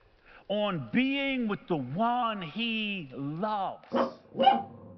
on being with the one he loves